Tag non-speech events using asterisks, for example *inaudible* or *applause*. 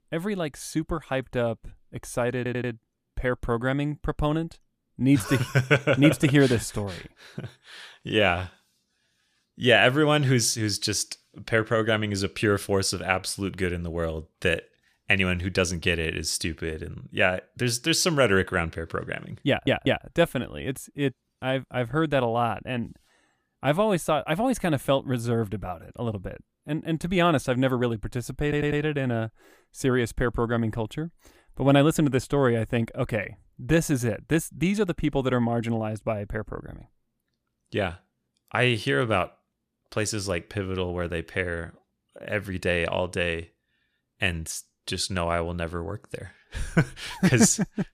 every like super hyped up excited pair programming proponent needs to *laughs* needs to hear this story yeah yeah everyone who's who's just pair programming is a pure force of absolute good in the world that anyone who doesn't get it is stupid and yeah there's there's some rhetoric around pair programming yeah definitely it's it i've i've heard that a lot and I've always thought I've always kind of felt reserved about it a little bit. And and to be honest, I've never really participated in a serious pair programming culture. But when I listen to this story, I think, okay, this is it. This these are the people that are marginalized by pair programming. Yeah. I hear about places like Pivotal where they pair every day all day and just know I will never work there. *laughs* Cuz <'Cause laughs>